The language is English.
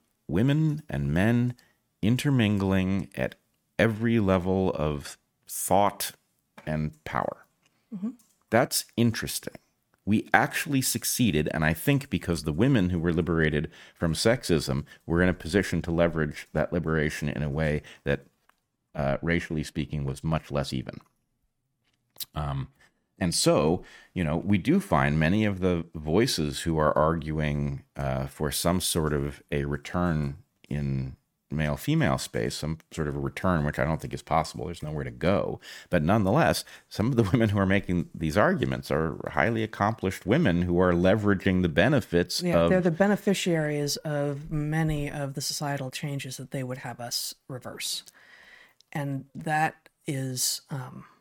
women and men intermingling at every level of thought and power. Mm-hmm. That's interesting. We actually succeeded, and I think because the women who were liberated from sexism were in a position to leverage that liberation in a way that, uh, racially speaking, was much less even. Um, and so, you know, we do find many of the voices who are arguing uh, for some sort of a return in male-female space, some sort of a return, which i don't think is possible. there's nowhere to go. but nonetheless, some of the women who are making these arguments are highly accomplished women who are leveraging the benefits. Yeah, of... they're the beneficiaries of many of the societal changes that they would have us reverse. and that is, um,